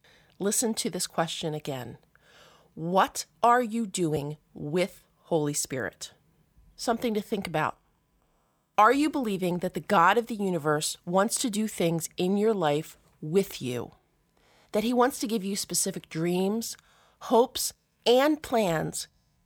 Listen to this question again What are you doing with Holy Spirit? Something to think about. Are you believing that the God of the universe wants to do things in your life with you? That he wants to give you specific dreams, hopes, and plans